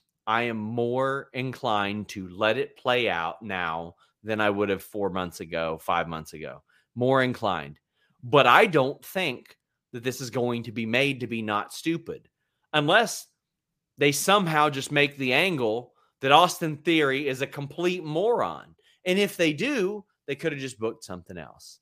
I am more inclined to let it play out now than I would have four months ago, five months ago. More inclined. But I don't think that this is going to be made to be not stupid unless they somehow just make the angle that Austin Theory is a complete moron. And if they do, they could have just booked something else.